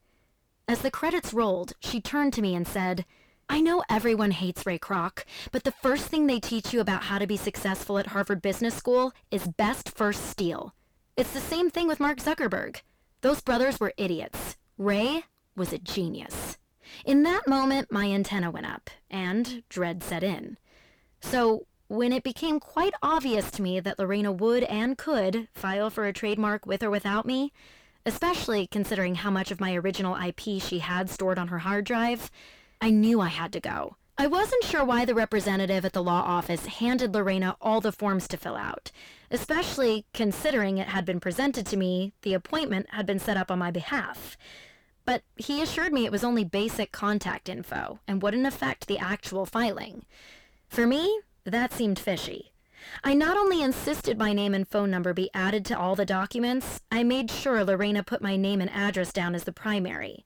As the credits rolled, she turned to me and said, I know everyone hates Ray Kroc, but the first thing they teach you about how to be successful at Harvard Business School is best first steal. It's the same thing with Mark Zuckerberg. Those brothers were idiots. Ray was a genius. In that moment, my antenna went up, and dread set in. So, when it became quite obvious to me that Lorena would and could file for a trademark with or without me, Especially considering how much of my original IP she had stored on her hard drive, I knew I had to go. I wasn't sure why the representative at the law office handed Lorena all the forms to fill out, especially considering it had been presented to me, the appointment had been set up on my behalf. But he assured me it was only basic contact info and wouldn't affect an the actual filing. For me, that seemed fishy. I not only insisted my name and phone number be added to all the documents, I made sure Lorena put my name and address down as the primary.